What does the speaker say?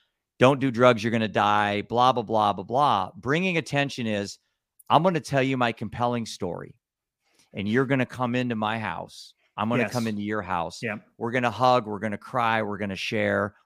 Don't do drugs. You're going to die. Blah, blah, blah, blah, blah. Bringing attention is I'm going to tell you my compelling story and you're going to come into my house. I'm going to yes. come into your house. Yep. We're going to hug. We're going to cry. We're going to share.